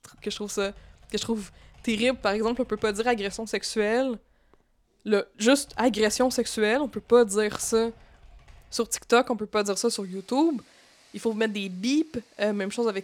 que je trouve ça que je trouve terrible. Par exemple, on peut pas dire agression sexuelle. Le, juste agression sexuelle, on peut pas dire ça sur TikTok, on peut pas dire ça sur YouTube. Il faut mettre des bips, euh, même chose